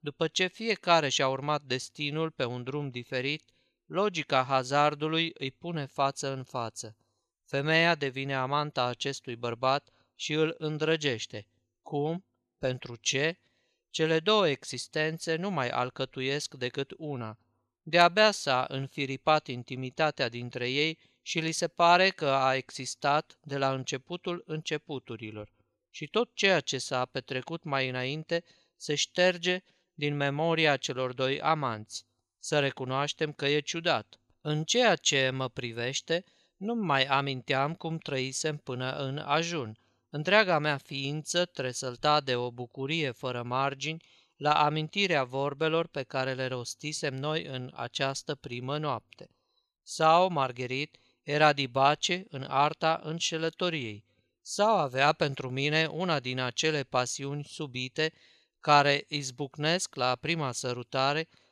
după ce fiecare și-a urmat destinul pe un drum diferit. Logica hazardului îi pune față în față. Femeia devine amanta acestui bărbat și îl îndrăgește. Cum, pentru ce, cele două existențe nu mai alcătuiesc decât una. De abia s-a înfiripat intimitatea dintre ei și li se pare că a existat de la începutul începuturilor. Și tot ceea ce s-a petrecut mai înainte se șterge din memoria celor doi amanți să recunoaștem că e ciudat. În ceea ce mă privește, nu mai aminteam cum trăisem până în ajun. Întreaga mea ființă tresălta de o bucurie fără margini la amintirea vorbelor pe care le rostisem noi în această primă noapte. Sau Margherit era dibace în arta înșelătoriei. Sau avea pentru mine una din acele pasiuni subite care izbucnesc la prima sărutare